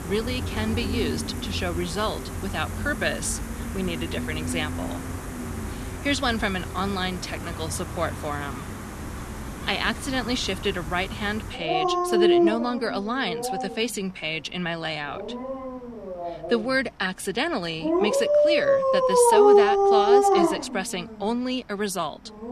really can be used to show result without purpose, we need a different example. Here's one from an online technical support forum. I accidentally shifted a right hand page so that it no longer aligns with the facing page in my layout. The word accidentally makes it clear that the so that clause is expressing only a result,